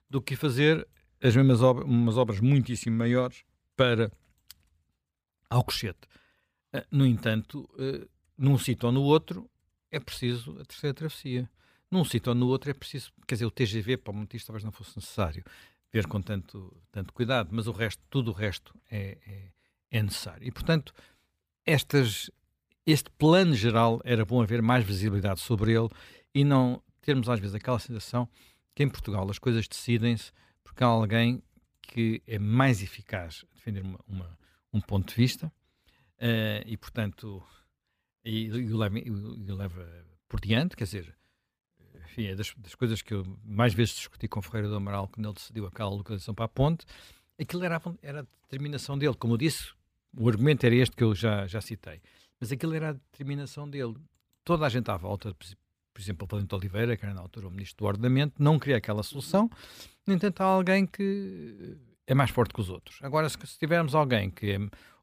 do que fazer as mesmas ob- umas obras muitíssimo maiores para cochete. Uh, no entanto, uh, num sítio ou no outro, é preciso a terceira travessia. Num sítio ou no outro, é preciso. Quer dizer, o TGV para o Montijo talvez não fosse necessário ver com tanto, tanto cuidado, mas o resto, tudo o resto é, é, é necessário. E, portanto, estas, este plano geral era bom haver mais visibilidade sobre ele e não termos, às vezes, aquela sensação que, em Portugal, as coisas decidem-se porque há alguém que é mais eficaz a defender uma, uma, um ponto de vista uh, e, portanto, e o leva por diante, quer dizer... Enfim, é das, das coisas que eu mais vezes discuti com Ferreira do Amaral quando ele decidiu aquela localização para a ponte. Aquilo era a, era a determinação dele. Como eu disse, o argumento era este que eu já já citei. Mas aquilo era a determinação dele. Toda a gente à volta, por exemplo, o Presidente Oliveira, que era na altura o Ministro do Ordenamento, não queria aquela solução. nem entanto, alguém que é mais forte que os outros. Agora, se, se tivermos alguém que é